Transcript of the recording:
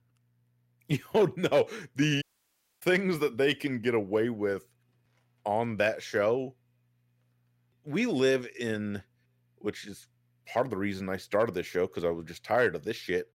Oh no the, things that they can get away with on that show, we live in. Which is part of the reason I started this show because I was just tired of this shit.